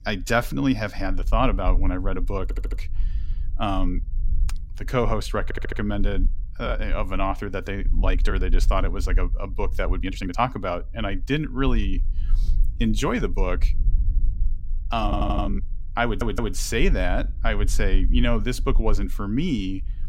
I definitely have had the thought about when I read a book um the co-host recommended uh, of an author that they liked, or they just thought it was like a, a book that would be interesting to talk about. And I didn't really enjoy the book. Um, I would say that. I would say, you know, this book wasn't for me.